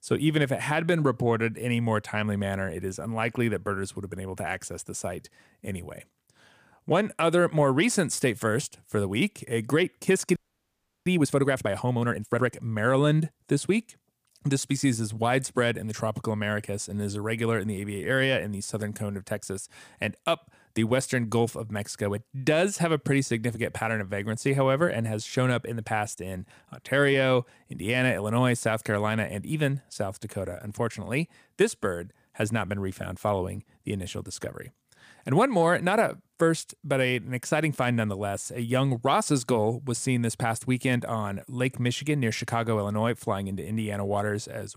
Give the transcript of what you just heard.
So even if it had been reported in a more timely manner, it is unlikely that birders would have been able to access the site anyway. One other more recent state first for the week a great Kiskadee was photographed by a homeowner in Frederick, Maryland this week. This species is widespread in the tropical Americas and is irregular in the ABA area, in the southern cone of Texas, and up the western Gulf of Mexico. It does have a pretty significant pattern of vagrancy, however, and has shown up in the past in Ontario, Indiana, Illinois, South Carolina, and even South Dakota. Unfortunately, this bird has not been refound following the initial discovery. And one more, not a first but a, an exciting find nonetheless a young ross's goal was seen this past weekend on lake michigan near chicago illinois flying into indiana waters as